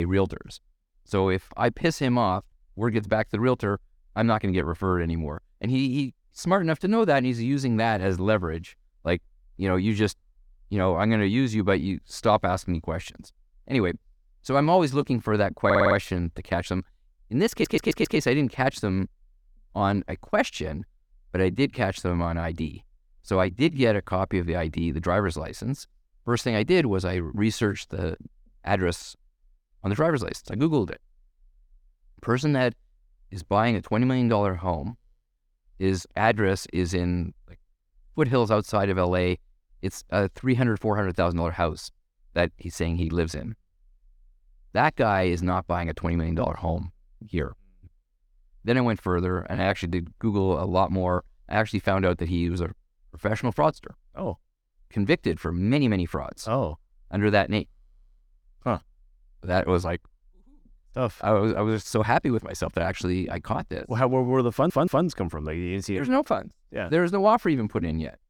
realtors. So if I piss him off, word gets back to the realtor, I'm not gonna get referred anymore. And he he's smart enough to know that and he's using that as leverage. Like, you know, you just, you know, I'm gonna use you, but you stop asking me questions. Anyway, so I'm always looking for that question to catch them. In this case, I didn't catch them on a question, but I did catch them on ID. So I did get a copy of the ID, the driver's license. First thing I did was I researched the address on the driver's license. I Googled it. Person that is buying a $20 million home his address is in like, foothills outside of la it's a $300,000 house that he's saying he lives in that guy is not buying a $20 million home here then i went further and i actually did google a lot more i actually found out that he was a professional fraudster oh convicted for many, many frauds oh under that name huh that was like Oh, f- I was I was so happy with myself that actually I caught this. Well, how were where the funds come from? Like, you see- there's no funds. Yeah, there's no offer even put in yet.